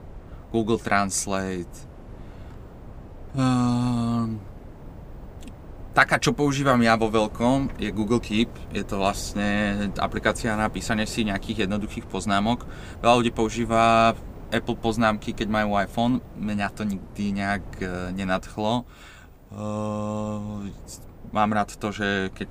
Google Translate. Um, Taká, čo používam ja vo veľkom, je Google Keep. Je to vlastne aplikácia na písanie si nejakých jednoduchých poznámok. Veľa ľudí používa Apple poznámky, keď majú iPhone. Mňa to nikdy nejak nenadchlo. Uh, mám rád to, že keď